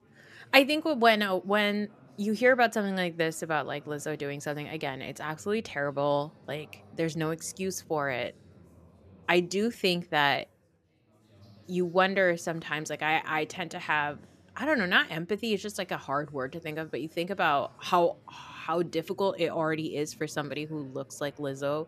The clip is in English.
I think when uh, when you hear about something like this about like Lizzo doing something again, it's absolutely terrible. Like, there's no excuse for it. I do think that you wonder sometimes like I, I tend to have i don't know not empathy it's just like a hard word to think of but you think about how how difficult it already is for somebody who looks like lizzo mm-hmm.